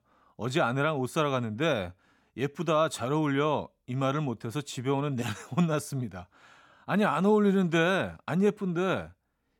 어제 아내랑 옷 사러 갔는데 예쁘다 잘 어울려 이 말을 못해서 집에 오는 내내 혼났습니다. 아니 안 어울리는데 안 예쁜데